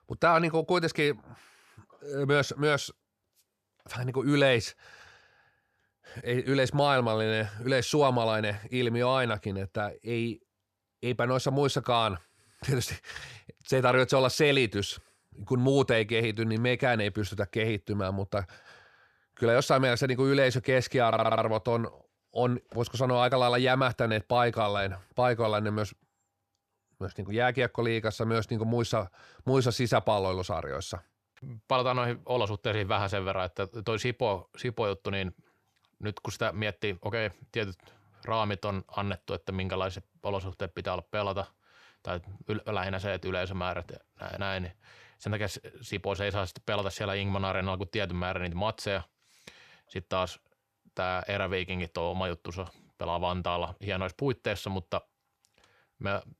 Mutta tämä on niin kuin kuitenkin myös, myös vähän niin yleis, yleismaailmallinen, yleissuomalainen ilmiö ainakin, että ei, eipä noissa muissakaan, tietysti se ei tarvitse olla selitys, kun muut ei kehity, niin mekään ei pystytä kehittymään, mutta kyllä jossain mielessä niin kuin yleisökeskiarvot on, on, voisiko sanoa, aika lailla jämähtäneet paikalleen, paikalleen myös, myös niin kuin liikassa, myös niin kuin muissa, muissa sisäpalloilusarjoissa. Palataan noihin olosuhteisiin vähän sen verran, että toi Sipo, Sipo-juttu, niin nyt kun sitä miettii, okei, okay, tietyt raamit on annettu, että minkälaiset olosuhteet pitää olla pelata, tai yl- lähinnä se, että yleisömäärät ja näin, näin niin sen takia Sipos ei saa pelata siellä Ingman Arenalla kuin tietyn määrä niitä matseja. Sitten taas tämä eräviikingit on oma juttu, pelaa Vantaalla hienoissa puitteissa, mutta